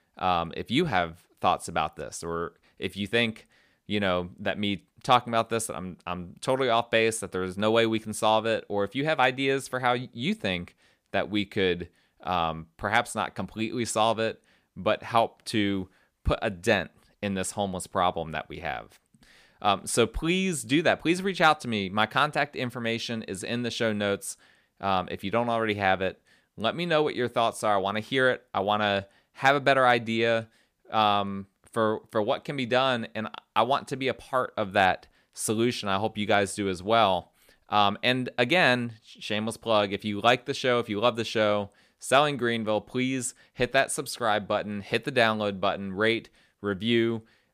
Um, if you have thoughts about this or if you think you know that me talking about this, that I'm, I'm totally off base that there's no way we can solve it or if you have ideas for how you think that we could um, perhaps not completely solve it but help to put a dent in this homeless problem that we have. Um, so, please do that. Please reach out to me. My contact information is in the show notes. Um, if you don't already have it, let me know what your thoughts are. I want to hear it. I want to have a better idea um, for, for what can be done. And I want to be a part of that solution. I hope you guys do as well. Um, and again, shameless plug if you like the show, if you love the show selling Greenville, please hit that subscribe button, hit the download button, rate, review, uh,